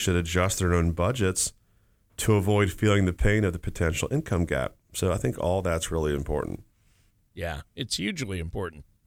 adjust their own budgets to avoid feeling the pain of the potential income gap. So I think all that's really important. Yeah, it's hugely important.